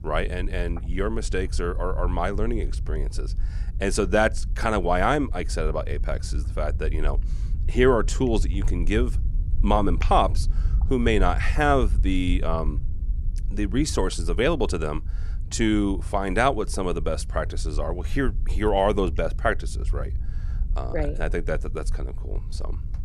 right? And, and your mistakes are, are, are my learning experiences. And so that's kind of why I'm excited about Apex is the fact that you know here are tools that you can give mom and pops who may not have the um, the resources available to them to find out what some of the best practices are. Well, here here are those best practices, right? Uh, right. and i think that, that that's kind of cool so